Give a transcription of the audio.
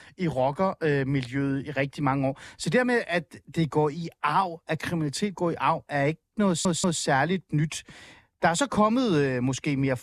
i rockermiljøet i rigtig mange år. Så dermed at det går i arv, at kriminalitet går i arv er ikke noget særligt nyt. Der er så kommet øh, måske mere